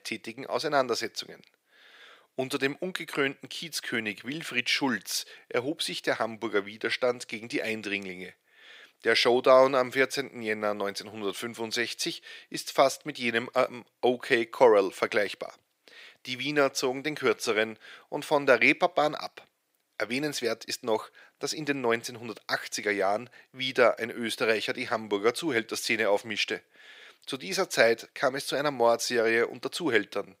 Auseinandersetzungen? Unter dem ungekrönten Kiezkönig Wilfried Schulz erhob sich der Hamburger Widerstand gegen die Eindringlinge. Der Showdown am 14. Jänner 1965 ist fast mit jenem am ähm, OK Corral vergleichbar. Die Wiener zogen den kürzeren und von der Reeperbahn ab. Erwähnenswert ist noch, dass in den 1980er Jahren wieder ein Österreicher die Hamburger Zuhälter-Szene aufmischte. Zu dieser Zeit kam es zu einer Mordserie unter Zuhältern.